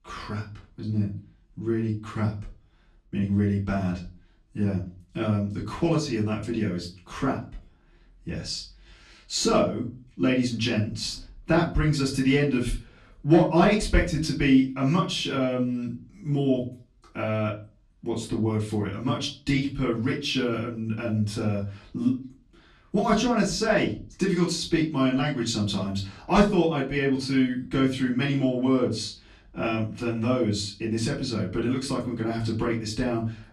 crap, isn't it? Really crap, meaning really bad. Yeah. Um, the quality in that video is crap. Yes. So, ladies and gents, that brings us to the end of what I expected to be a much um, more. Uh, What's the word for it? A much deeper, richer, and and uh, l- what am I trying to say? It's difficult to speak my own language sometimes. I thought I'd be able to go through many more words um, than those in this episode, but it looks like we're going to have to break this down